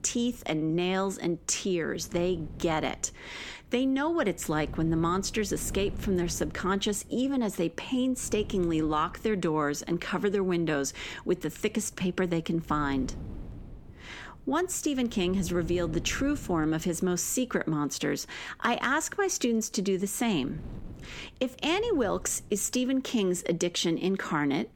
teeth and nails and tears, they get it. They know what it's like when the monsters escape from their subconscious, even as they painstakingly lock their doors and cover their windows with the thickest paper they can find. Once Stephen King has revealed the true form of his most secret monsters, I ask my students to do the same. If Annie Wilkes is Stephen King's addiction incarnate,